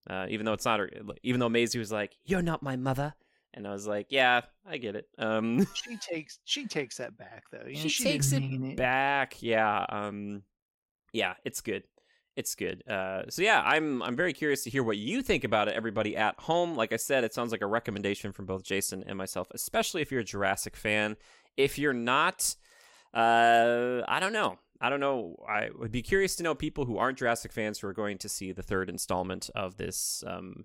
uh, even though it's not her. Even though Maisie was like, "You're not my mother." And I was like, "Yeah, I get it." Um, she takes she takes that back though. You she, know, she takes it, it back. Yeah, um, yeah, it's good, it's good. Uh, so yeah, I'm I'm very curious to hear what you think about it. Everybody at home, like I said, it sounds like a recommendation from both Jason and myself. Especially if you're a Jurassic fan. If you're not, uh, I don't know. I don't know. I would be curious to know people who aren't Jurassic fans who are going to see the third installment of this um,